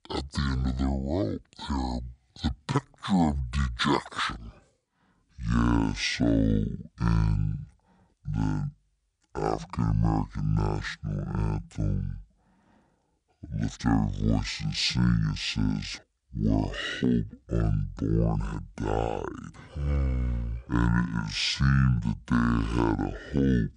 at the end of their rope they are the picture of dejection yeah so in the african american national anthem lift every voice and sing it says where hope unborn had died hmm. and it seemed that they had a